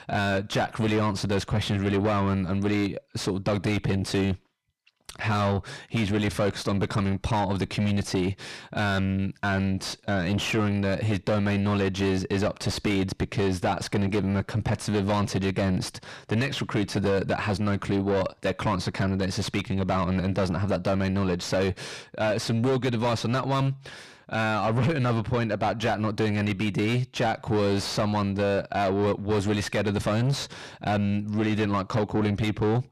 Uh, Jack really answered those questions really well and, and really sort of dug deep into how he's really focused on becoming part of the community um, and uh, ensuring that his domain knowledge is is up to speed because that's going to give him a competitive advantage against the next recruiter that, that has no clue what their clients or candidates are speaking about and, and doesn't have that domain knowledge. So uh, some real good advice on that one. Uh, I wrote another point about Jack not doing any BD. Jack was someone that uh, was really scared of the phones, um, really didn't like cold calling people